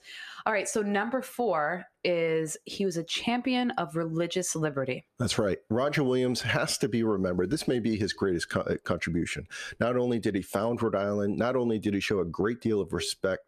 All right. So, number four is he was a champion of religious liberty. That's right. Roger Williams has to be remembered. This may be his greatest co- contribution. Not only did he found Rhode Island, not only did he show a great deal of